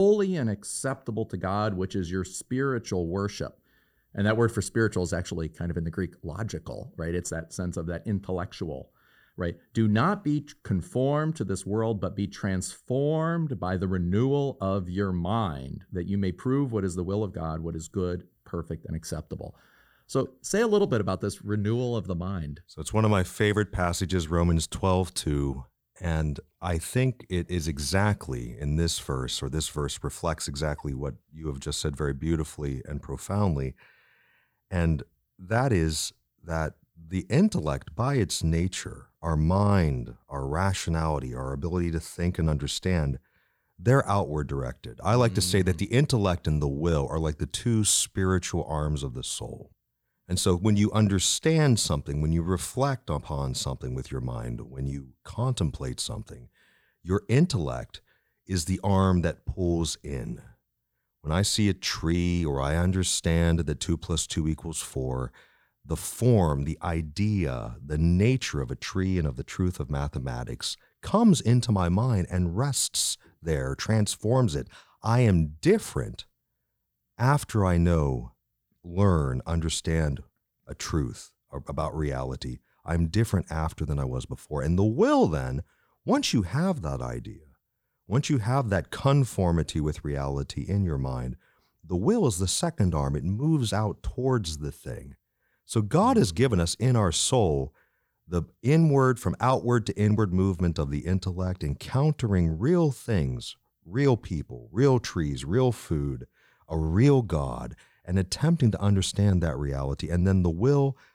and acceptable to God which is your spiritual worship and that word for spiritual is actually kind of in the Greek logical right it's that sense of that intellectual right do not be conformed to this world but be transformed by the renewal of your mind that you may prove what is the will of God what is good Perfect and acceptable. So, say a little bit about this renewal of the mind. So, it's one of my favorite passages, Romans 12, 2. And I think it is exactly in this verse, or this verse reflects exactly what you have just said very beautifully and profoundly. And that is that the intellect, by its nature, our mind, our rationality, our ability to think and understand. They're outward directed. I like to say that the intellect and the will are like the two spiritual arms of the soul. And so when you understand something, when you reflect upon something with your mind, when you contemplate something, your intellect is the arm that pulls in. When I see a tree or I understand that two plus two equals four, the form, the idea, the nature of a tree and of the truth of mathematics comes into my mind and rests. There transforms it. I am different after I know, learn, understand a truth about reality. I'm different after than I was before. And the will, then, once you have that idea, once you have that conformity with reality in your mind, the will is the second arm. It moves out towards the thing. So God has given us in our soul. The inward, from outward to inward movement of the intellect, encountering real things, real people, real trees, real food, a real God, and attempting to understand that reality. And then the will